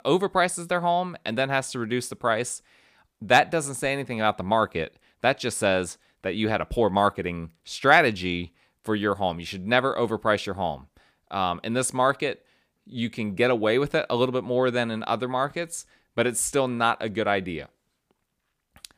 overprices their home and then has to reduce the price, that doesn't say anything about the market. That just says that you had a poor marketing strategy for your home. You should never overprice your home. Um, in this market, you can get away with it a little bit more than in other markets, but it's still not a good idea.